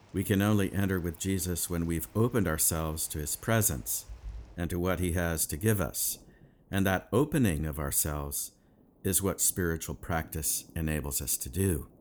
We can only enter with Jesus when we've opened ourselves to His presence and to what He has to give us. And that opening of ourselves is what spiritual practice enables us to do.